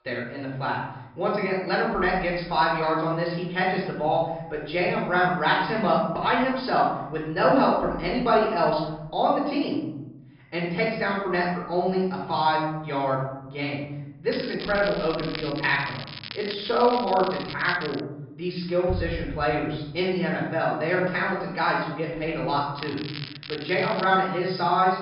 there in the flat. Once again, Leonard Fournette gets five yards on this. He catches the ball, but Jayon Brown wraps him up by himself with no help from anybody else on the team and takes down Fournette for only a five yard gain. This is incredible open field tackling. It's so hard to tackle these skill position players in the NFL. They are talented guys who get paid a lot too. But Jayon Brown at his size,